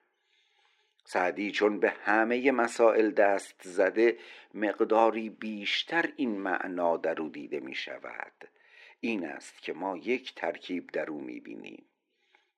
سعدی چون به همه مسائل دست زده مقداری بیشتر این معنا در او دیده می شود این است که ما یک ترکیب در او می بینیم